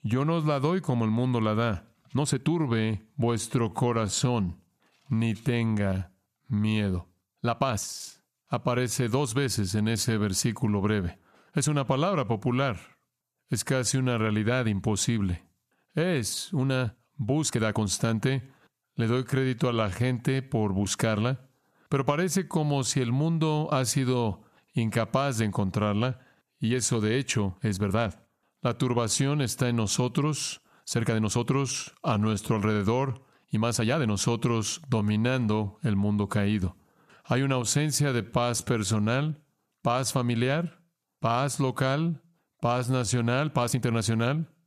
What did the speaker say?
Yo no os la doy como el mundo la da. No se turbe vuestro corazón ni tenga miedo. La paz aparece dos veces en ese versículo breve. Es una palabra popular, es casi una realidad imposible, es una búsqueda constante, le doy crédito a la gente por buscarla, pero parece como si el mundo ha sido incapaz de encontrarla, y eso de hecho es verdad. La turbación está en nosotros, cerca de nosotros, a nuestro alrededor y más allá de nosotros, dominando el mundo caído. ¿Hay una ausencia de paz personal, paz familiar, paz local, paz nacional, paz internacional?